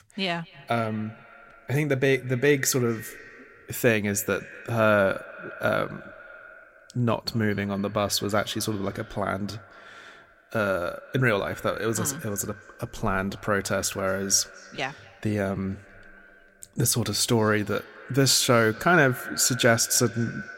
yeah um I think the big, the big sort of thing is that her um, not moving on the bus was actually sort of like a planned uh, in real life. That it was, a, mm. it was a, a planned protest. Whereas, yeah, the um, the sort of story that this show kind of suggests